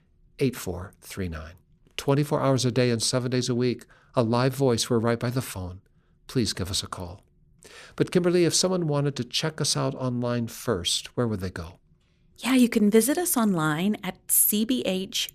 8439. 24 hours a day and seven days a week, a live voice. We're right by the phone. Please give us a call but kimberly if someone wanted to check us out online first where would they go. yeah you can visit us online at